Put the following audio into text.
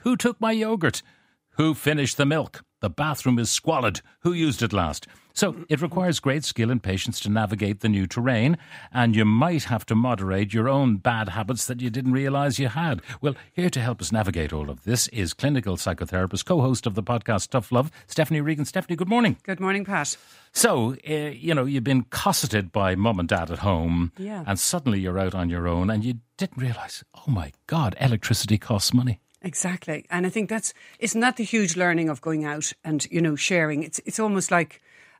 Who took my yogurt? Who finished the milk? The bathroom is squalid. Who used it last? So, it requires great skill and patience to navigate the new terrain, and you might have to moderate your own bad habits that you didn't realize you had. Well, here to help us navigate all of this is clinical psychotherapist, co host of the podcast Tough Love, Stephanie Regan. Stephanie, good morning. Good morning, Pat. So, uh, you know, you've been cosseted by mom and dad at home, yeah. and suddenly you're out on your own, and you didn't realize, oh my God, electricity costs money. Exactly, and I think that's isn't that the huge learning of going out and you know sharing? It's it's almost like,